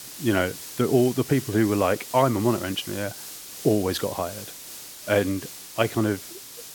you know the all the people who were like i'm a monitor engineer always got hired and i kind of